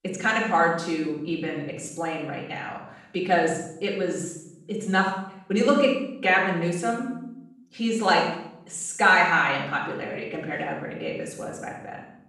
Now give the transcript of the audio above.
kind of hard to even explain right now because it was—it's enough. When you look at Gavin Newsom, he's like. Sky high in popularity compared to how Gray Davis was back then.